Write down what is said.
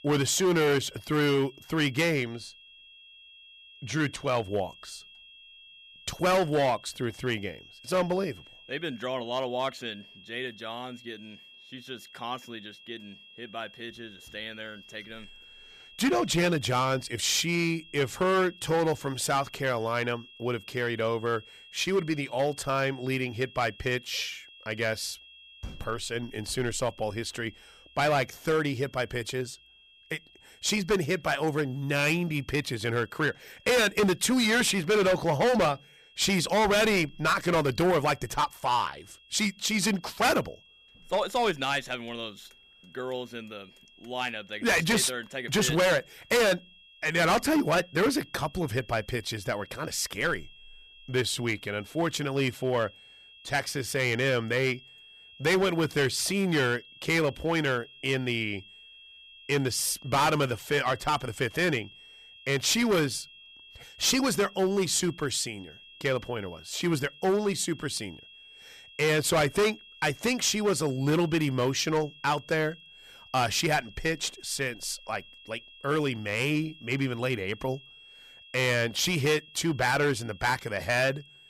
where the sooners through three games drew 12 walks. 12 walks through 3 games. It's unbelievable. They've been drawing a lot of walks and Jada Johns getting she's just constantly just getting hit by pitches and staying there and taking them. Do you know Jana Johns if she if her total from South Carolina would have carried over, she would be the all-time leading hit by pitch, I guess, person in sooner softball history by like 30 hit by pitches. It, she's been hit by over 90 pitches in her career, and in the two years she's been at Oklahoma, she's already knocking on the door of like the top five. She she's incredible. It's always nice having one of those girls in the lineup that can yeah just, stay just there and take a just pitch. wear it. And, and and I'll tell you what, there was a couple of hit by pitches that were kind of scary this week, and unfortunately for Texas A and M, they they went with their senior Kayla Pointer in the. In the bottom of the fifth or top of the fifth inning, and she was, she was their only super senior. Kayla Pointer was. She was their only super senior, and so I think I think she was a little bit emotional out there. Uh, she hadn't pitched since like like early May, maybe even late April, and she hit two batters in the back of the head.